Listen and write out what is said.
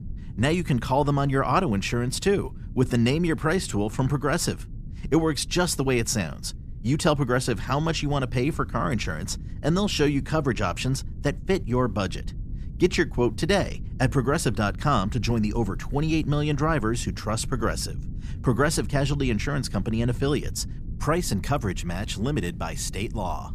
Now you can call them on your auto insurance too with the Name Your Price tool from Progressive. It works just the way it sounds. You tell Progressive how much you want to pay for car insurance, and they'll show you coverage options that fit your budget. Get your quote today at progressive.com to join the over 28 million drivers who trust Progressive. Progressive Casualty Insurance Company and Affiliates. Price and coverage match limited by state law.